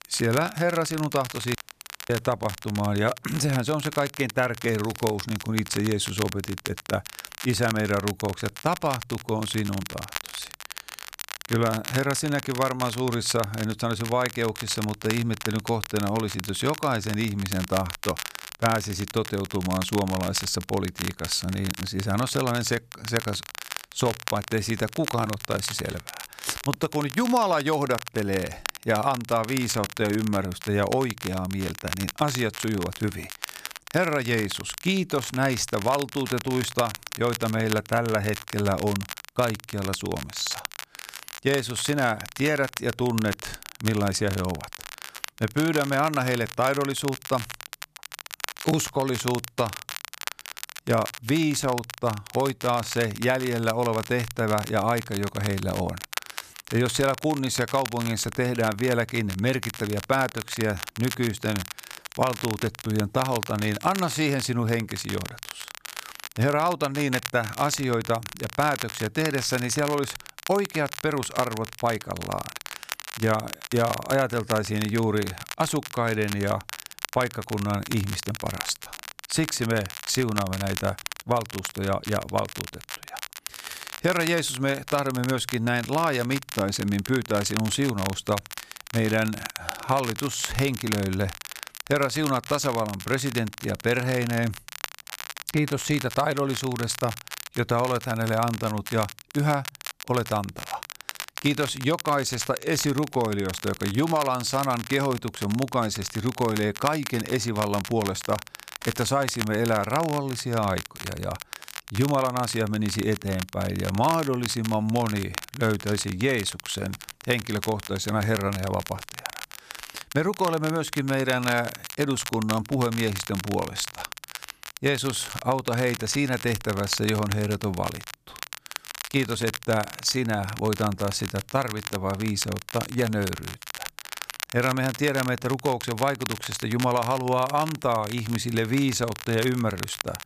siellä Herra sinun tahtosi pääsee tapahtumaan ja sehän se on se kaikkein tärkein rukous, niin kuin itse Jeesus opetit, että isä meidän tapahtuko on sinun tahtosi. Kyllä Herra sinäkin varmaan suurissa, en nyt sanoisi vaikeuksissa, mutta ihmettelyn kohteena olisi, että jos jokaisen ihmisen tahto pääsisi toteutumaan suomalaisessa politiikassa, niin sehän on sellainen sek- sekasoppa, että ei siitä kukaan ottaisi selvää. Mutta kun Jumala johdattelee ja antaa viisautta ja ymmärrystä ja oikeaa mieltä, niin asiat sujuvat hyvin. Herra Jeesus, kiitos näistä valtuutetuista, joita meillä tällä hetkellä on kaikkialla Suomessa. Jeesus, sinä tiedät ja tunnet millaisia he ovat. Me pyydämme, anna heille taidollisuutta, uskollisuutta ja viisautta hoitaa se jäljellä oleva tehtävä ja aika, joka heillä on. Ja jos siellä kunnissa ja kaupungissa tehdään vieläkin merkittäviä päätöksiä nykyisten valtuutettujen taholta, niin anna siihen sinun henkisi johdatus. Ja herra, auta niin, että asioita ja päätöksiä tehdessä, niin siellä olisi oikeat perusarvot paikallaan. Ja, ja ajateltaisiin juuri asukkaiden ja paikkakunnan ihmisten parasta. Siksi me siunaamme näitä valtuustoja ja valtuutettuja. Herra Jeesus, me tahdomme myöskin näin laajamittaisemmin pyytää sinun siunausta meidän hallitushenkilöille. Herra, siunaa tasavallan presidentti ja perheineen. Kiitos siitä taidollisuudesta, jota olet hänelle antanut ja yhä olet antava. Kiitos jokaisesta esirukoilijoista, joka Jumalan sanan kehoituksen mukaisesti rukoilee kaiken esivallan puolesta, että saisimme elää rauhallisia aikoja. Ja Jumalan asia menisi eteenpäin ja mahdollisimman moni löytäisi Jeesuksen henkilökohtaisena Herran ja Vapahtajana. Me rukoilemme myöskin meidän eduskunnan puhemiehistön puolesta. Jeesus auta heitä siinä tehtävässä, johon heidät on valittu. Kiitos, että sinä voit antaa sitä tarvittavaa viisautta ja nöyryyttä. Herra, mehän tiedämme, että rukouksen vaikutuksesta Jumala haluaa antaa ihmisille viisautta ja ymmärrystä